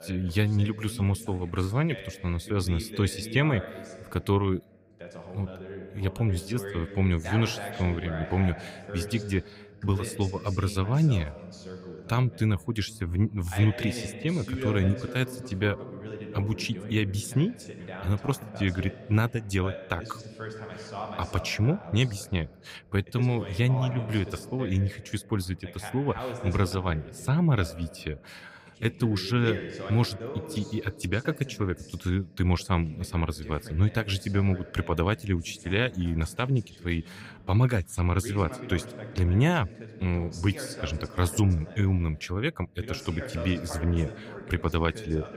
я не люблю само слово образование, потому что оно связано с той системой, в которую, ну, вот я помню с детства, помню в юношеском времени, помню везде, где было слово образование. Там ты находишься в, внутри системы, которая не пытается тебя обучить и объяснить. Она просто тебе говорит: надо делать так. А почему? Не объясняет. Поэтому я не люблю это слово и не хочу использовать это слово образование. Саморазвитие ⁇ это уже может идти и от тебя как от человека. То ты, ты можешь сам, саморазвиваться. Но и также тебе могут преподаватели, учителя и наставники твои помогать саморазвиваться. То есть для меня ну, быть, скажем так, разумным и умным человеком ⁇ это чтобы тебе извне преподаватели,